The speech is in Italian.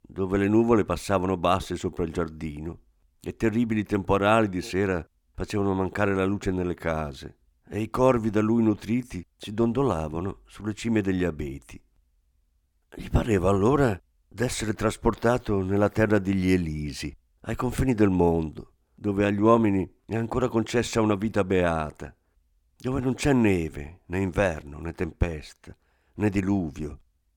dove le nuvole passavano basse sopra il giardino, e terribili temporali di sera facevano mancare la luce nelle case, e i corvi da lui nutriti si dondolavano sulle cime degli abeti. Gli pareva allora D'essere trasportato nella terra degli Elisi, ai confini del mondo, dove agli uomini è ancora concessa una vita beata, dove non c'è neve, né inverno, né tempesta, né diluvio,